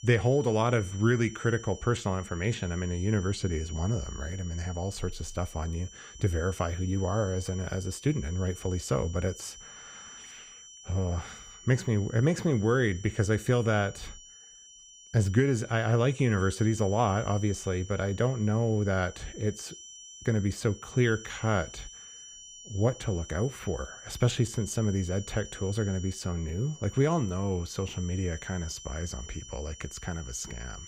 they hold a lot of really critical personal information. I mean, a university is one of them, right? I mean, they have all sorts of stuff on you to verify who you are as an as a student and rightfully so. But it's oh it makes me it makes me worried because I feel that as good as I, I like universities a lot, obviously, but I don't know that it's gonna be so clear cut. What to look out for, especially since some of these ed tech tools are going to be so new. Like we all know social media kind of spies on people, like it's kind of a scam.